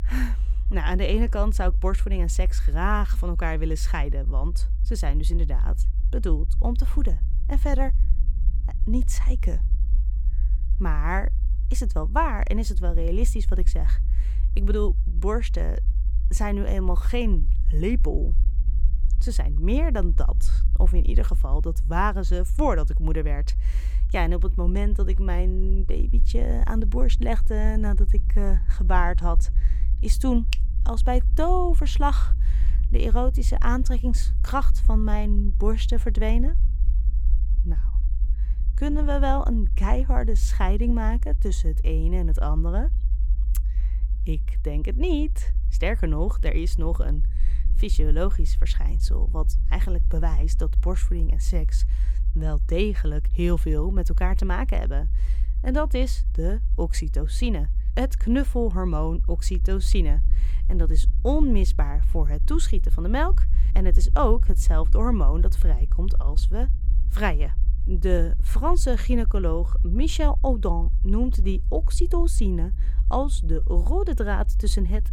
Nou, aan de ene kant zou ik borstvoeding en seks graag van elkaar willen scheiden. Want ze zijn dus inderdaad bedoeld om te voeden. En verder niet zeiken. Maar is het wel waar en is het wel realistisch wat ik zeg? Ik bedoel, borsten zijn nu eenmaal geen lepel. Ze zijn meer dan dat. Of in ieder geval dat waren ze voordat ik moeder werd. Ja, en op het moment dat ik mijn babytje aan de borst legde nadat ik uh, gebaard had, is toen als bij toverslag de erotische aantrekkingskracht van mijn borsten verdwenen nou kunnen we wel een keiharde scheiding maken tussen het ene en het andere ik denk het niet sterker nog er is nog een fysiologisch verschijnsel wat eigenlijk bewijst dat borstvoeding en seks wel degelijk heel veel met elkaar te maken hebben en dat is de oxytocine het knuffelhormoon oxytocine. En dat is onmisbaar voor het toeschieten van de melk. En het is ook hetzelfde hormoon dat vrijkomt als we vrijen. De Franse gynaecoloog Michel Audin noemt die oxytocine als de rode draad tussen het